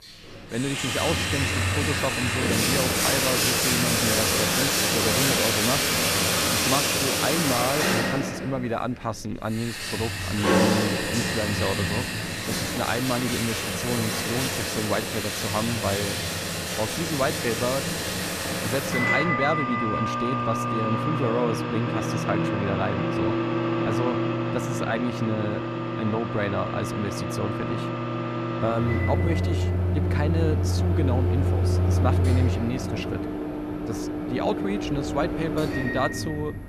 Wenn du dich nicht auskennst mit Photoshop und so, dann geh auf Fiverr, such dir jemanden, der das für 50 oder 100 Euro macht. Das machst du einmal und du kannst es immer wieder anpassen an jedes Produkt, an jeden Influencer oder so. Das ist eine einmalige Investition und es lohnt sich so ein White Paper zu haben, weil aus diesem White Paper, selbst wenn ein Werbevideo entsteht, was dir in 5 Euro ist, bringt, hast du es halt schon wieder rein. so. Also das ist eigentlich eine, ein No-Brainer als Investition für dich. Ähm, auch wichtig, gibt keine zu genauen Infos. Das machen wir nämlich im nächsten Schritt. Das, die Outreach und das White Paper dient dazu,